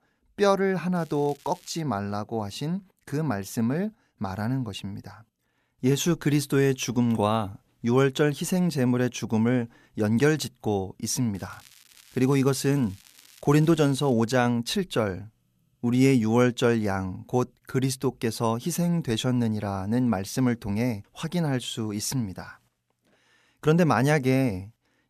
뼈를 하나도 꺾지 말라고" 하신 그 말씀을 말하는 것입니다. 예수 그리스도의 죽음과 유월절 희생 제물의 죽음을 연결 짓고 있습니다. 그리고 이것은 고린도전서 5장 7절, 우리의 유월절 양, 곧 그리스도께서 희생되셨느니라는 말씀을 통해 확인할 수 있습니다. 그런데 만약에